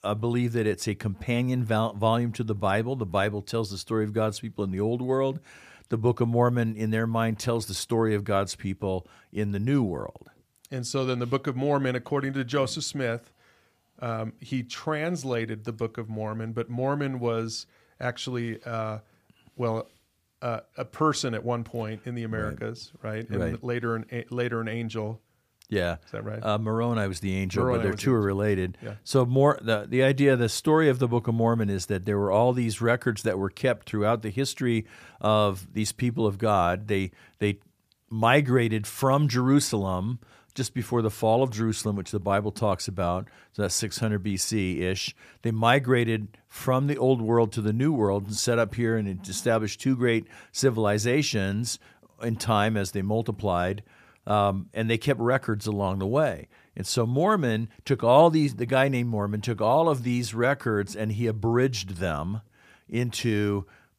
I believe that it's a companion vo- volume to the Bible. The Bible tells the story of God's people in the Old World. The Book of Mormon, in their mind, tells the story of God's people in the New World. And so then the Book of Mormon, according to Joseph Smith, um, he translated the Book of Mormon, but Mormon was actually, uh, well, uh, a person at one point in the Americas, right? right? And right. later, an a- later, an angel. Yeah, is that right? Uh, Moroni was the angel, Moroni but they're two the are angel. related. Yeah. So more the the idea, the story of the Book of Mormon is that there were all these records that were kept throughout the history of these people of God. They they migrated from Jerusalem. Just before the fall of Jerusalem, which the Bible talks about, so that's six hundred BC ish. They migrated from the old world to the new world and set up here and established two great civilizations. In time, as they multiplied, um, and they kept records along the way. And so Mormon took all these. The guy named Mormon took all of these records and he abridged them into